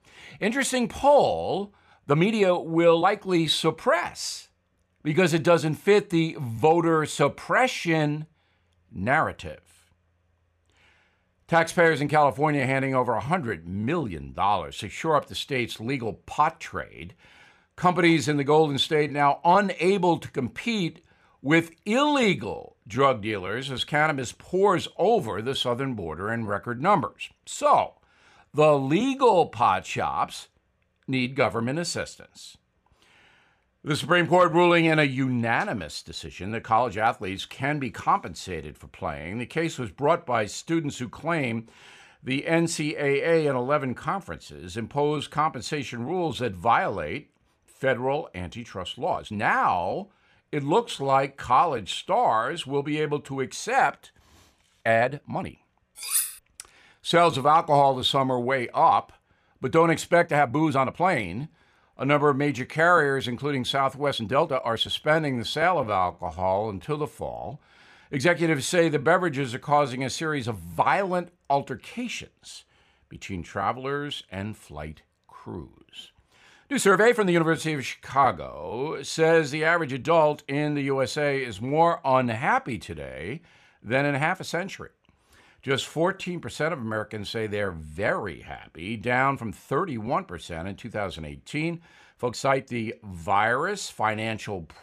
Interesting poll the media will likely suppress because it doesn't fit the voter suppression narrative. Taxpayers in California handing over $100 million to shore up the state's legal pot trade. Companies in the Golden State now unable to compete with illegal. Drug dealers as cannabis pours over the southern border in record numbers. So the legal pot shops need government assistance. The Supreme Court ruling in a unanimous decision that college athletes can be compensated for playing. The case was brought by students who claim the NCAA and 11 conferences impose compensation rules that violate federal antitrust laws. Now, it looks like college stars will be able to accept ad money. Sales of alcohol this summer are way up, but don't expect to have booze on a plane. A number of major carriers, including Southwest and Delta, are suspending the sale of alcohol until the fall. Executives say the beverages are causing a series of violent altercations between travelers and flight crews. New survey from the University of Chicago says the average adult in the USA is more unhappy today than in a half a century. Just 14% of Americans say they're very happy, down from 31% in 2018. Folks cite the virus, financial